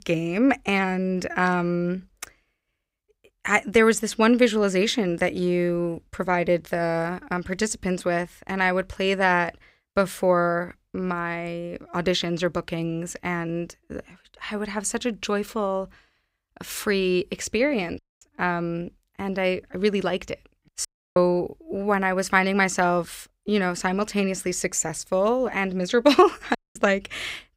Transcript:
game and um, I, there was this one visualization that you provided the um, participants with and i would play that before my auditions or bookings and i would have such a joyful free experience um, and i really liked it when i was finding myself you know simultaneously successful and miserable was like